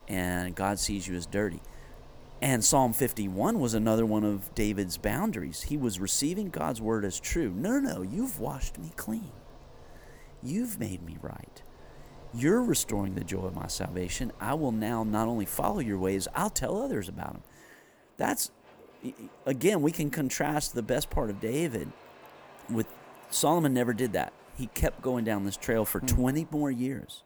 And God sees you as dirty. And Psalm 51 was another one of David's boundaries. He was receiving God's word as true. No, no, you've washed me clean. You've made me right, you're restoring the joy of my salvation. I will now not only follow your ways, I'll tell others about them that's again we can contrast the best part of David with Solomon never did that. he kept going down this trail for mm-hmm. twenty more years.